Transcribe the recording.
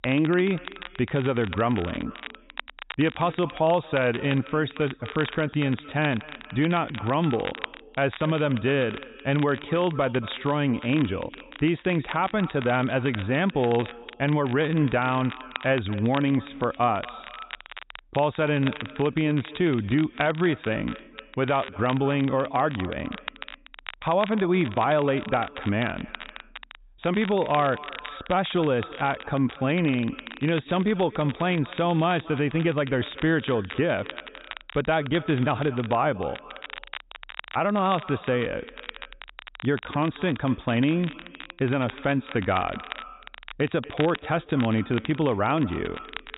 angry because of their grumbling. The apostle Paul said in 1st Corinthians 10, "Do not grumble as some of them did and were killed by the destroying angel." These things happened to them as examples and were written down as warnings for us. Paul said in Philippians 2, do everything without grumbling or arguing. How often do we violate that command? Some people are specialists at complaining. You know, some people complain so much that they think it's like their spiritual gift, but that gift is not in the Bible. I don't know how else to say it. Your constant complaining is an offense to God. It's a poor testimony to the people around you,